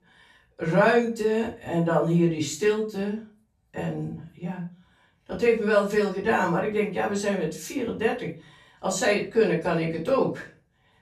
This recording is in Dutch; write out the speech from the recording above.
ruimte en dan hier die stilte. En ja, dat heeft me wel veel gedaan. Maar ik denk, ja, we zijn met 34. Als zij het kunnen, kan ik het ook.